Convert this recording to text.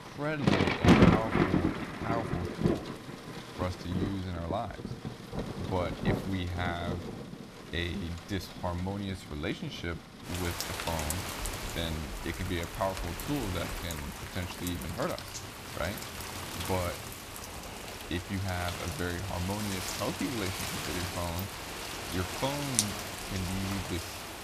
powerful, powerful tool for us to use in our lives. But if we have a disharmonious relationship with the phone. Then it can be a powerful tool that can potentially even hurt us, right? But if you have a very harmonious, healthy relationship with your phone, your phone can be this